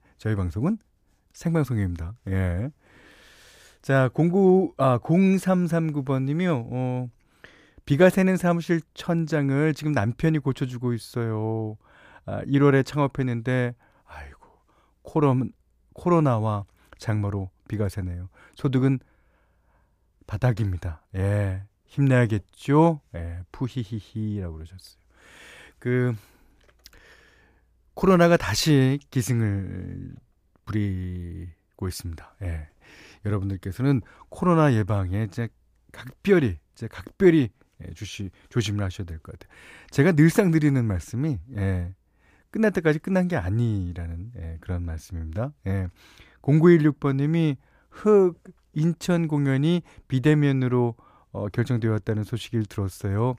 저희 방송은 생방송입니다. 예. 자, 09 아, 0339번 님요. 이 어, 비가 새는 사무실 천장을 지금 남편이 고쳐주고 있어요. 아, 1월에 창업했는데 아이고. 코로나, 코로나와 장마로 비가 새네요. 소득은 바닥입니다. 예. 힘내야겠죠? 예. 푸히히히. 라고 그러셨어요. 그. 코로나가 다시 기승을 부리고 있습니다. 예. 여러분들께서는 코로나 예방에 이제 각별히, 이제 각별히 예, 주시, 조심을 하셔야 될것 같아요. 제가 늘상 드리는 말씀이, 예. 끝날 때까지 끝난 게 아니라는 예, 그런 말씀입니다. 예. 0916번님이 흙, 인천공연이 비대면으로 어, 결정되었다는 소식을 들었어요.